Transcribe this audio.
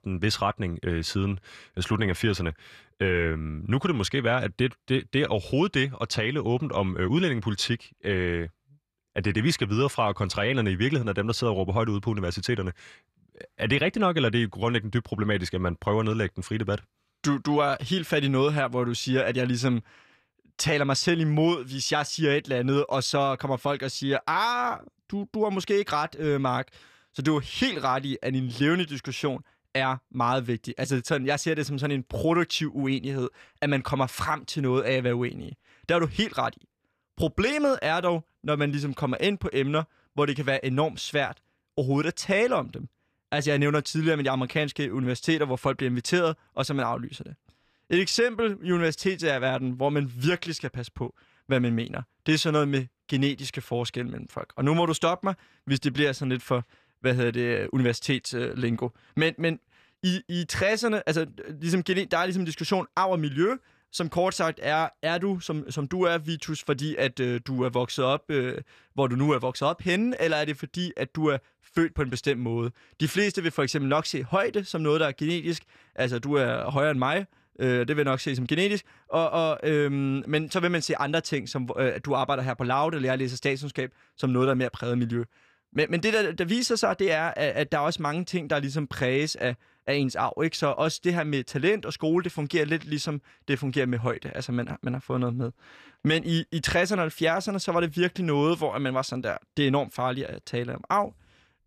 en vis retning øh, siden slutningen af 80'erne. Øh, nu kunne det måske være, at det, det, det er overhovedet det at tale åbent om øh, udlændingepolitik, øh, at det er det, vi skal videre fra, og i virkeligheden er dem, der sidder og råber højt ud på universiteterne. Er det rigtigt nok, eller er det grundlæggende dybt problematisk, at man prøver at nedlægge den frie debat? Du, du, er helt fat i noget her, hvor du siger, at jeg ligesom taler mig selv imod, hvis jeg siger et eller andet, og så kommer folk og siger, ah, du, du har måske ikke ret, øh, Mark. Så du er jo helt ret i, at en levende diskussion er meget vigtig. Altså, sådan, jeg ser det som sådan en produktiv uenighed, at man kommer frem til noget af at være uenig. Der er du helt ret i. Problemet er dog, når man ligesom kommer ind på emner, hvor det kan være enormt svært overhovedet at tale om dem. Altså, jeg nævner tidligere med de amerikanske universiteter, hvor folk bliver inviteret, og så man aflyser det. Et eksempel i universitetet i verden, hvor man virkelig skal passe på, hvad man mener. Det er sådan noget med genetiske forskelle mellem folk. Og nu må du stoppe mig, hvis det bliver sådan lidt for, hvad hedder det, universitetslingo. Men, men i, i 60'erne, altså, ligesom, der er ligesom en diskussion af miljø, som kort sagt, er er du, som, som du er, Vitus, fordi at øh, du er vokset op, øh, hvor du nu er vokset op henne, eller er det fordi, at du er født på en bestemt måde? De fleste vil for eksempel nok se højde som noget, der er genetisk. Altså, du er højere end mig. Øh, det vil nok se som genetisk. Og, og, øh, men så vil man se andre ting, som øh, at du arbejder her på Laude, eller jeg læser statsunderskab, som noget, der er mere præget miljø. Men, men det, der, der viser sig, det er, at, at der er også mange ting, der ligesom præges af af ens arv. Ikke? Så også det her med talent og skole, det fungerer lidt ligesom, det fungerer med højde, altså man har man fået noget med. Men i, i 60'erne og 70'erne, så var det virkelig noget, hvor man var sådan der, det er enormt farligt at tale om arv,